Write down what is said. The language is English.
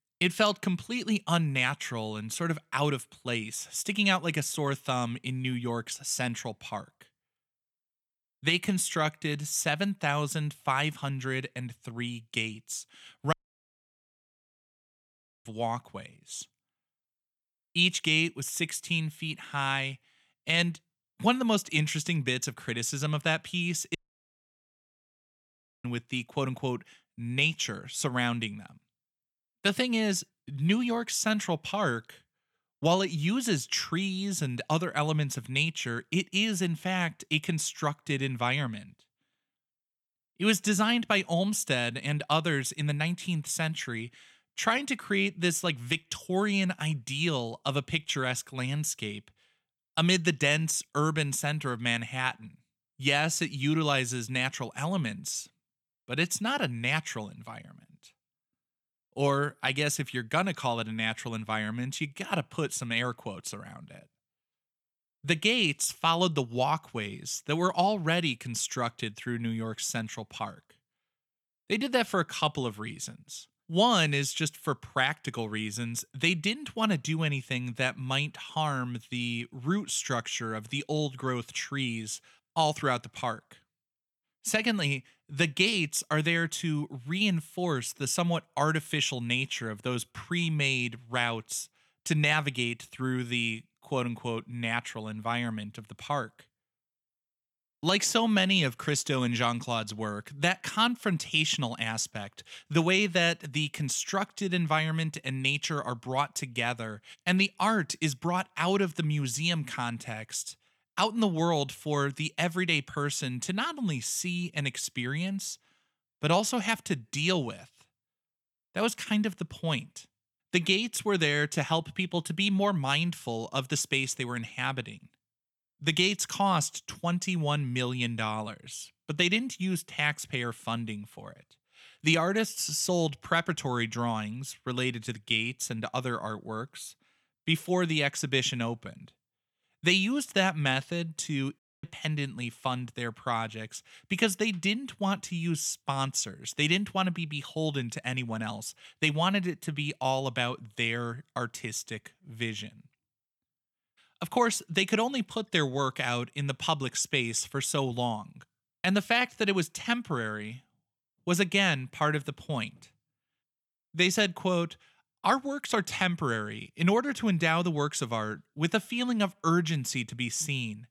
it felt completely unnatural and sort of out of place sticking out like a sore thumb in new york's central park they constructed 7503 gates running of walkways each gate was 16 feet high and one of the most interesting bits of criticism of that piece with the quote-unquote Nature surrounding them. The thing is, New York Central Park, while it uses trees and other elements of nature, it is in fact a constructed environment. It was designed by Olmsted and others in the 19th century, trying to create this like Victorian ideal of a picturesque landscape amid the dense urban center of Manhattan. Yes, it utilizes natural elements. But it's not a natural environment. Or, I guess, if you're gonna call it a natural environment, you gotta put some air quotes around it. The gates followed the walkways that were already constructed through New York's Central Park. They did that for a couple of reasons. One is just for practical reasons, they didn't wanna do anything that might harm the root structure of the old growth trees all throughout the park. Secondly, the gates are there to reinforce the somewhat artificial nature of those pre made routes to navigate through the quote unquote natural environment of the park. Like so many of Christo and Jean Claude's work, that confrontational aspect, the way that the constructed environment and nature are brought together, and the art is brought out of the museum context. Out in the world for the everyday person to not only see and experience, but also have to deal with. That was kind of the point. The gates were there to help people to be more mindful of the space they were inhabiting. The gates cost $21 million, but they didn't use taxpayer funding for it. The artists sold preparatory drawings related to the gates and other artworks before the exhibition opened. They used that method to independently fund their projects because they didn't want to use sponsors. They didn't want to be beholden to anyone else. They wanted it to be all about their artistic vision. Of course, they could only put their work out in the public space for so long. And the fact that it was temporary was, again, part of the point. They said, quote, our works are temporary in order to endow the works of art with a feeling of urgency to be seen,